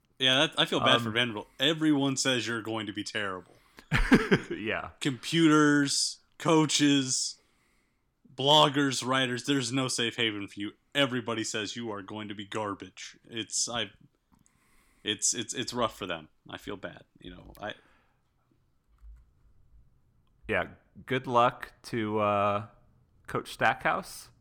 That, I feel bad um, for Vanderbilt. Everyone says you're going to be terrible. yeah. Computers, coaches. Bloggers, writers, there's no safe haven for you. Everybody says you are going to be garbage. It's I, it's it's it's rough for them. I feel bad. You know I. Yeah. Good luck to uh, Coach Stackhouse